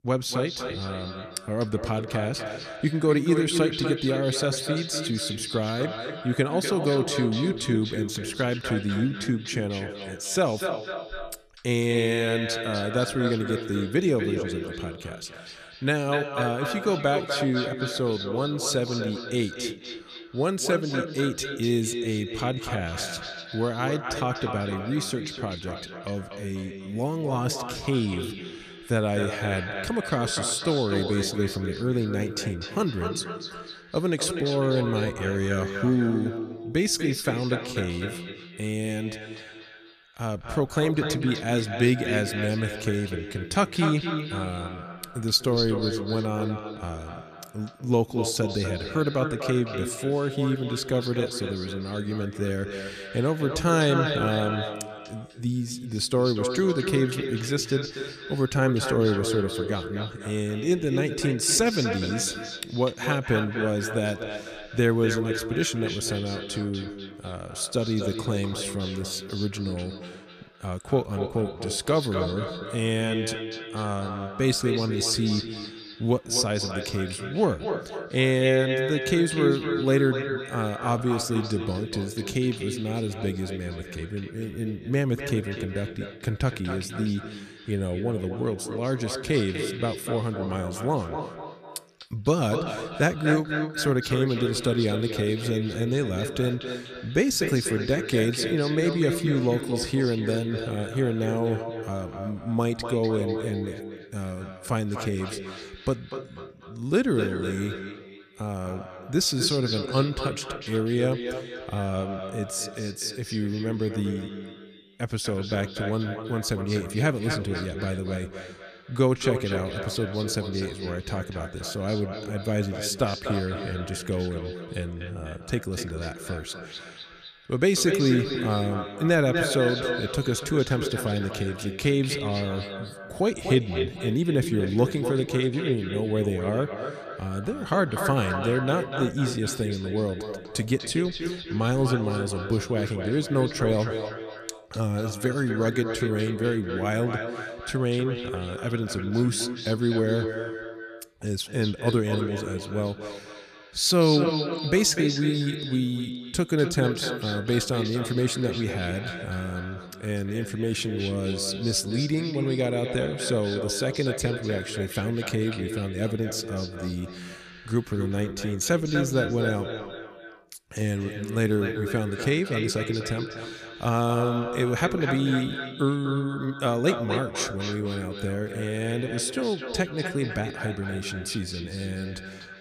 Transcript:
website um, or of the podcast. You can go to either site to get the RSS feeds to subscribe. You can also go to YouTube and subscribe to the YouTube channel itself. And uh, that's where you're going to get the video versions of the podcast. Now, uh, if you go back to episode 178, 178 is a podcast where i talked about a research project of a long lost cave that i had come across a story basically from the early 1900s of an explorer in my area who basically found a cave and uh, proclaimed it to be as big as mammoth cave in kentucky um, the story was went on um, locals said they had heard about the cave before he even discovered it so there was an argument there and over time um, these the story was true the caves existed over time the story was sort of forgotten and in the 1970s what happened was that there was an expedition that was sent out to uh, study the claims from this original uh, quote unquote discoverer and um, basically wanted to see, what size of the caves were, and the caves were later uh, obviously debunked as the cave was not as big as Mammoth Cave. And in, in Mammoth Cave in Kentucky is the, you know, one of the world's largest caves. It's about 400 miles long. But that group sort of came and did a study on the caves and, and they left. And basically for decades, you know, maybe a few locals here and then uh, here and now uh, might go and. and uh find the caves but literally uh this is sort of an untouched area um it's it's if you remember the episode back to one seventy eight. if you haven't listened to it yet by the way go check it out episode 178 is where i talk about this so i would I advise you to stop here and just go and and uh, take a listen to that first but basically, um, in that episode, it took us two attempts to find the caves. The caves are quite hidden, and even if you're looking for the caves, even if you know where they are, uh, they're hard to find. They're not the easiest thing in the world to get to. Miles and miles of bushwhacking. There is no trail. Uh, it's very rugged terrain, very wild terrain. Uh, evidence of moose everywhere, and other animals as well. So. Basically, we we took an attempt uh, based on the information that we had, um, and the information was misleading when we got out there. So the second attempt, we actually found the caves. We found the evidence of the group from the nineteen seventies that went out, and later we found the cave on the second attempt. Um, it happened to be. Uh, late march when we went out there and it was still technically bat hibernation season and